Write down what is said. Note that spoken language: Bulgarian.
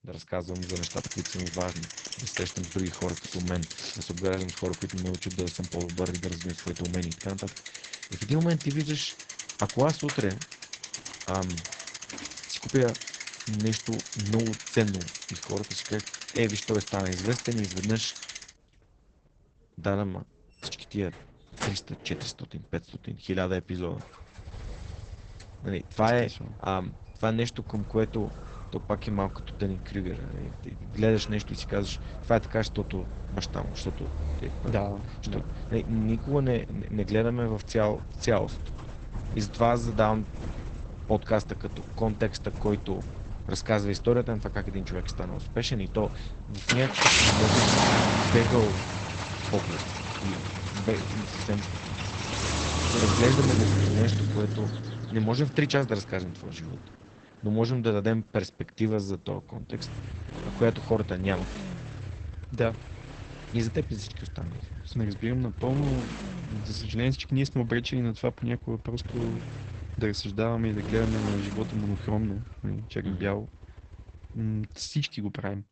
да разказвам за нещата, които са ми важни, да се срещам с други хора, като мен, да се обграждам с хора, които ме учат да съм по-добър и да развивам своите умения и така нататък. И в един момент ти виждаш, ако аз утре ам, си купя нещо много ценно и хората си кажат, е, виж, той е стана известен и изведнъж да, всички тия 300, 400, 500, 1000 епизода. Нали, това, Ескусимо. е, а, това е нещо към което то пак е малко като Дънин Крюгер. Нали? Ти гледаш нещо и си казваш, това е така, защото баща му, защото ти е да, защото, да. Нали, Никога не, не, не, гледаме в цял, цялост. И затова задавам подкаста като контекста, който разказва историята на това как един човек е станал успешен и то в някакъв много бегал поглед и бе, съвсем го разглеждаме го като нещо, което не можем в три часа да разкажем твой живот, но можем да дадем перспектива за този контекст, а която хората нямат. Да. И за теб и всички останали. Разбирам не разбирам напълно. За съжаление всички ние сме обречени на това понякога просто да разсъждаваме и да гледаме на живота монохромно чак mm-hmm. бяло М- всички го правим